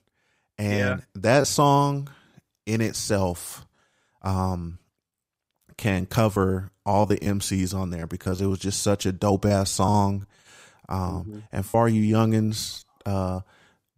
and yeah. that song in itself um, can cover all the MCs on there because it was just such a dope ass song. Um, mm-hmm. and for all you youngins uh